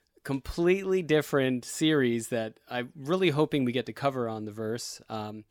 completely different series that I'm really hoping we get to cover on the verse, um,